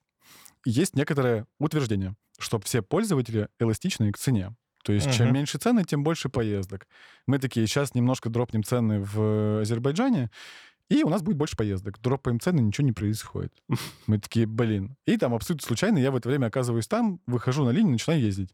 Есть некоторое утверждение, что все пользователи эластичны к цене. То есть чем uh-huh. меньше цены, тем больше поездок. Мы такие, сейчас немножко дропнем цены в Азербайджане, и у нас будет больше поездок. Дропаем цены, ничего не происходит. Мы такие, блин. И там абсолютно случайно я в это время оказываюсь там, выхожу на линию, начинаю